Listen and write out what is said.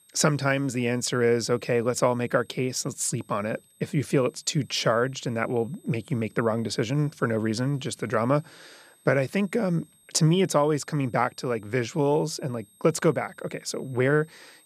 Sometimes the answer is, okay, let's all make our case. Let's sleep on it. If you feel it's too charged and that will make you make the wrong decision for no reason, just the drama. But I think um, to me, it's always coming back to like visuals and like, let's go back. Okay, so where,